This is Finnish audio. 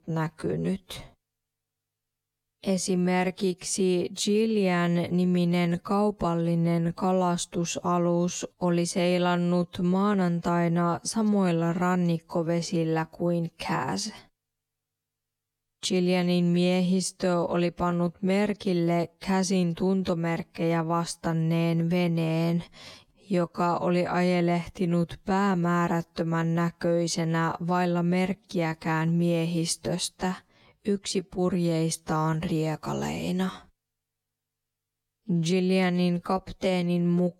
näkynyt. Esimerkiksi Jillian niminen kaupallinen kalastusalus oli seilannut maanantaina samoilla rannikkovesillä kuin Käs. Jillianin miehistö oli pannut merkille käsin tuntomerkkejä vastanneen veneen, joka oli ajelehtinut päämäärättömän näköisenä vailla merkkiäkään miehistöstä, yksi purjeistaan riekaleina. Gillianin kapteenin